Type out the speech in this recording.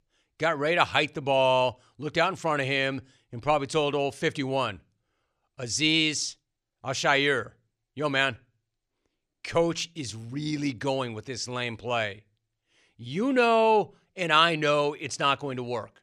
got ready to hike the ball, looked out in front of him, and probably told old 51, Aziz Al yo, man, coach is really going with this lame play. You know, and I know it's not going to work.